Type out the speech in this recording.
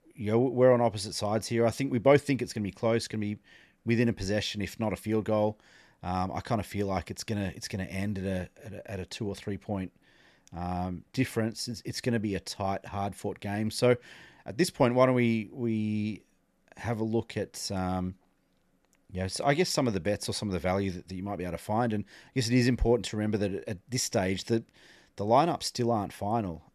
Yeah, we're on opposite sides here. i think we both think it's going to be close, going to be within a possession if not a field goal. Um, i kind of feel like it's going to it's going to end at a, at, a, at a two or three point um, difference. It's, it's going to be a tight, hard-fought game. so at this point, why don't we, we have a look at, um, you yeah, so know, i guess some of the bets or some of the value that, that you might be able to find. and i guess it is important to remember that at this stage that the, the lineups still aren't final,